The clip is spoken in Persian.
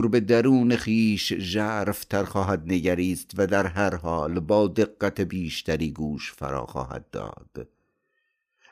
به درون خیش جرف تر خواهد نگریست و در هر حال با دقت بیشتری گوش فرا خواهد داد